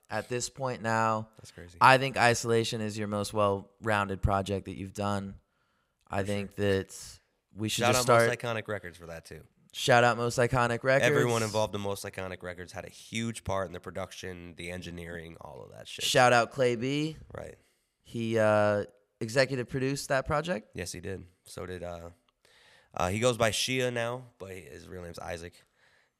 at this point now. That's crazy. I think Isolation is your most well rounded project that you've done. For I think sure. that we should Shout just out start most iconic records for that too. Shout out Most Iconic Records. Everyone involved in Most Iconic Records had a huge part in the production, the engineering, all of that shit. Shout out Clay B. Right. He uh, executive produced that project. Yes, he did. So did. Uh, uh, he goes by Shia now, but his real name's Isaac.